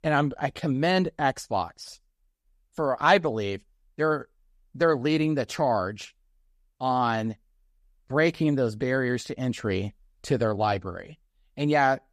And I'm, I commend Xbox for, I believe they're they're leading the charge on breaking those barriers to entry to their library. And yeah,